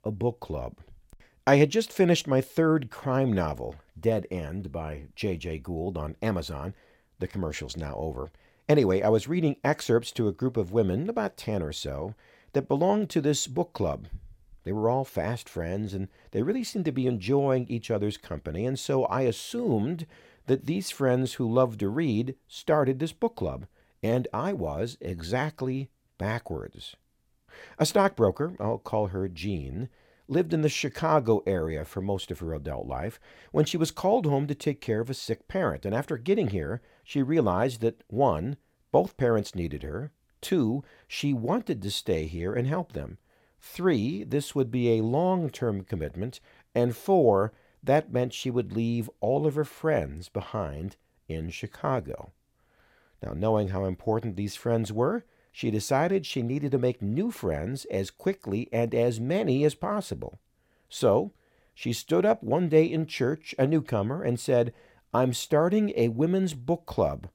a book club. I had just finished my third crime novel, Dead End by J.J. J. Gould, on Amazon. The commercial's now over. Anyway, I was reading excerpts to a group of women, about 10 or so, that belonged to this book club. They were all fast friends, and they really seemed to be enjoying each other's company, and so I assumed. That these friends who loved to read started this book club, and I was exactly backwards. A stockbroker, I'll call her Jean, lived in the Chicago area for most of her adult life when she was called home to take care of a sick parent. And after getting here, she realized that 1. Both parents needed her, 2. She wanted to stay here and help them, 3. This would be a long term commitment, and 4. That meant she would leave all of her friends behind in Chicago. Now, knowing how important these friends were, she decided she needed to make new friends as quickly and as many as possible. So, she stood up one day in church, a newcomer, and said, I'm starting a women's book club.